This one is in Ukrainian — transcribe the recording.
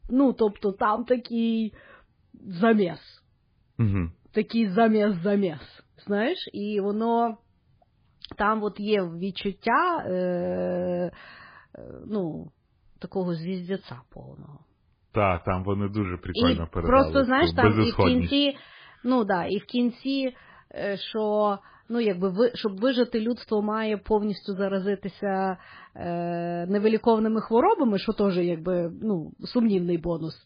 ну, Тобто там такий заміс. Mm -hmm. Такий заміс-заміс. Знаєш, і воно, там от є відчуття. Е е ну... Такого звіздяця повного. Так, там вони дуже прикольно перебувають. І, ну, да, і в кінці, що, ну, якби, щоб вижити, людство має повністю заразитися невиліковними хворобами, що теж, якби, ну, сумнівний бонус.